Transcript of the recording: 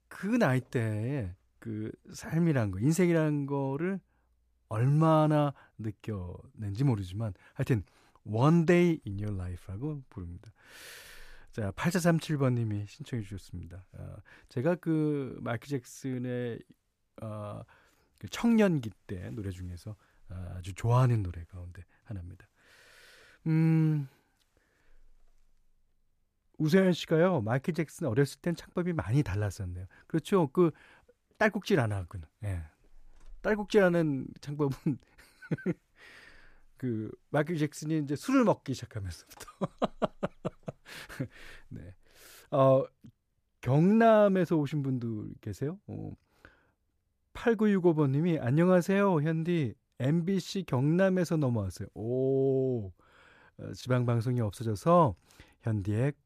그나이때에 어, 그그 삶이란 거, 인생이란 거를 얼마나 느꼈는지 모르지만 하여튼 One day in your life라고 부릅니다 (8437번) 님이 신청해 주셨습니다 어~ 제가 그~ 마이크 잭슨의 어~ 청년기 때 노래 중에서 아주 좋아하는 노래 가운데 하나입니다 음~ 우세1 씨가요 마이크 잭슨 어렸을 땐 창법이 많이 달랐었네요 그렇죠 그~ 딸꾹질 안 하군 예 딸꾹질 하는 창법은 그~ 마이크 잭슨이 이제 술을 먹기 시작하면서부터 네. 어, 경남에서 오신 분들 계세요? 어. 8965번 님이 안녕하세요. 현디 MBC 경남에서 넘어왔어요. 오. 어, 지방 방송이 없어져서 현디의